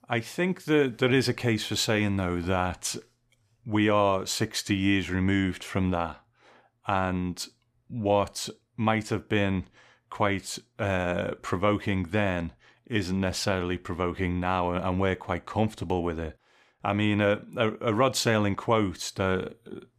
I think that there is a case for saying, though, that we are 60 years removed from that. And what might have been quite uh, provoking then isn't necessarily provoking now, and we're quite comfortable with it. I mean, a, a, a rod sailing quote that,